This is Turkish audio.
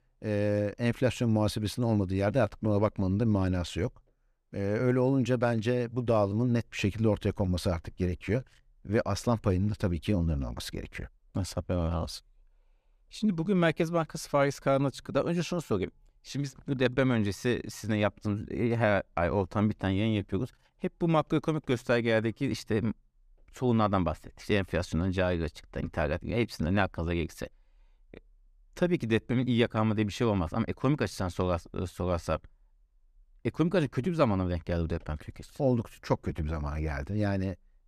Ee, enflasyon muhasebesinin olmadığı yerde artık buna bakmanın da bir manası yok. Ee, öyle olunca bence bu dağılımın net bir şekilde ortaya konması artık gerekiyor. Ve aslan payının da tabii ki onların olması gerekiyor. Nasıl ben olasın. Şimdi bugün Merkez Bankası faiz kararına çıktı. önce şunu sorayım. Şimdi biz bu deprem öncesi sizinle yaptığımız her ay ortam bir tane yayın yapıyoruz. Hep bu makroekonomik göstergelerdeki işte sorunlardan bahsettik. enflasyondan, i̇şte, enflasyonun cari açıkta, ithalat, yani hepsinde ne akıllı gerekirse. Tabii ki DETBEM'in iyi yakalama diye bir şey olmaz ama ekonomik açıdan sorarsak, ekonomik açıdan kötü bir zamana denk geldi bu deprem Türkiye'si? Oldukça çok kötü bir zamana geldi. Yani